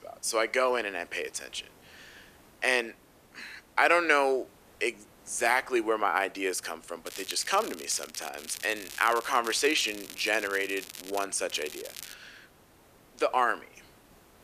So I go in and I pay attention. And I don't know exactly where my ideas come from, but they just come to me sometimes and our conversation generated one such idea. The army.